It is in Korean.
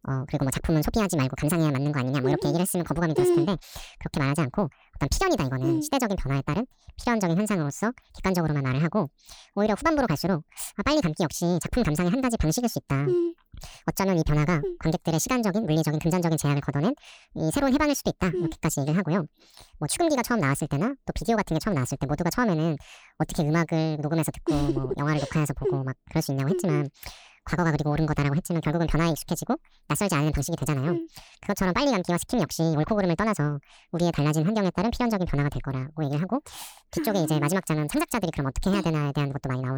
어, 그리고 뭐 작품은 소비하지 말고 감상해야 맞는 거 아니냐, 뭐 음. 이렇게 얘기를 했으면 거부감이 들었을 음. 텐데, 그렇게 말하지 않고, 어떤 필연이다, 이거는 음. 시대적인 변화에 따른 필연적인 현상으로서 객관적으로만 말을 하고, 오히려 후반부로 갈수록, 아, 빨리 감기 역시 작품 감상의 한 가지 방식일 수 있다. 음. 어쩌면 이 변화가 음. 관객들의 시간적인, 물리적인, 금전적인 제약을 걷어낸 이 새로운 해방일 수도 있다. 음. 이렇게까지 얘기를 하고요. 뭐 추금기가 처음 나왔을 때나 또 비디오 같은 게 처음 나왔을 때 모두가 처음에는 어떻게 음악을 녹음해서 듣고 뭐 영화를 녹화해서 보고 막 그럴 수있냐고 했지만 음. 과거가 그리고 옳은 거다라고 했지만 결국은 변화에 익숙해지고 낯설지 않은 방식이 되잖아요. 음. 그것처럼 빨리감기와 스킵 역시 올코구름을 떠나서 우리의 달라진 환경에 따른 필연적인 변화가 될 거라고 얘기를 하고, 뒤쪽에 어... 이제 마지막 장은 창작자들이 그럼 어떻게 해야 네. 되나에 대한 것도 많이